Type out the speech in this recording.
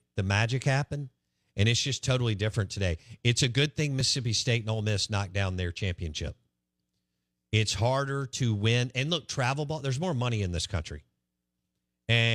the magic happen. And it's just totally different today. It's a good thing Mississippi State and Ole Miss knocked down their championship. It's harder to win. And look, travel ball. There's more money in this country